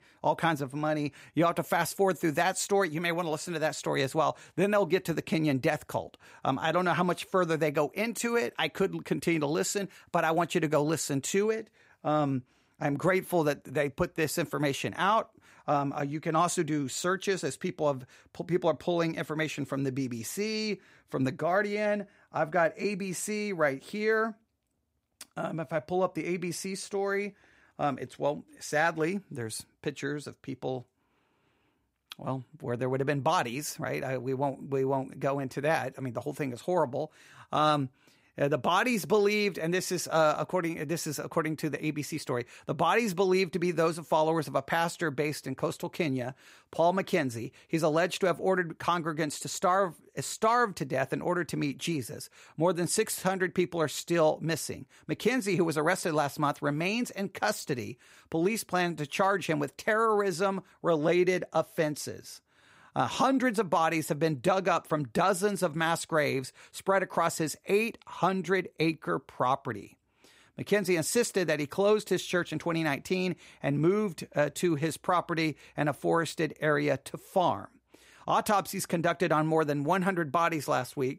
all kinds of money. You have to fast forward through that story. You may want to listen to that story as well. Then they'll get to the Kenyan death cult. Um, I don't know how much further they go into it. I couldn't continue to listen, but I want you to go listen to it. Um, I'm grateful that they put this information out. Um uh, you can also do searches as people have pu- people are pulling information from the BBC, from the Guardian. I've got ABC right here. Um if I pull up the ABC story, um it's well sadly there's pictures of people well where there would have been bodies, right? I, we won't we won't go into that. I mean the whole thing is horrible. Um uh, the bodies believed, and this is uh, according, uh, this is according to the ABC story. The bodies believed to be those of followers of a pastor based in coastal Kenya, Paul McKenzie. He's alleged to have ordered congregants to starve, starve to death in order to meet Jesus. More than six hundred people are still missing. McKenzie, who was arrested last month, remains in custody. Police plan to charge him with terrorism-related offenses. Uh, hundreds of bodies have been dug up from dozens of mass graves spread across his 800 acre property. Mackenzie insisted that he closed his church in 2019 and moved uh, to his property and a forested area to farm. Autopsies conducted on more than 100 bodies last week